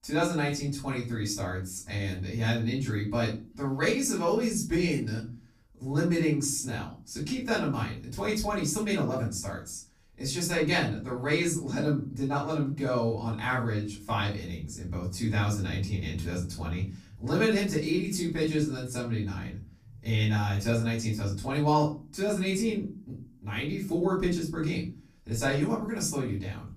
23 starts, and he had an injury. But the Rays have always been limiting Snell. So keep that in mind in 2020 he still made 11 starts. It's just that, again, the Rays let him did not let him go on average five innings in both 2019 and 2020 limited him to 82 pitches and then 79 in uh, 2019 2020 Well 2018 94 pitches per game. They say you know what we're gonna slow you down.